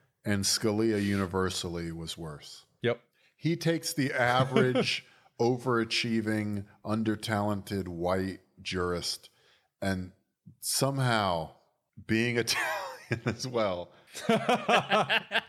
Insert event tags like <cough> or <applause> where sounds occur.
And Scalia universally was worse. Yep. He takes the average, <laughs> overachieving, under talented white jurist, and somehow being a t- as well,